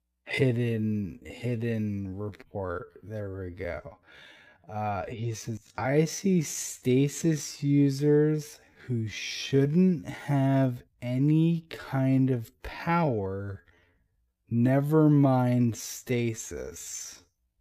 hidden hidden report there we go Uh he says I see stasis users who shouldn't have any kind of power never mind stasis